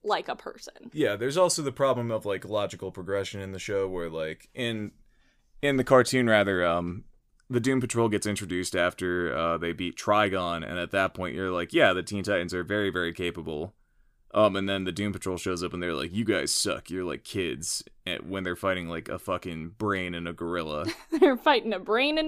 like a person yeah there's also the problem of like logical progression in the show where like in in the cartoon rather um the doom patrol gets introduced after uh they beat trigon and at that point you're like yeah the teen titans are very very capable um and then the doom patrol shows up and they're like you guys suck you're like kids and when they're fighting like a fucking brain and a gorilla they're fighting a brain in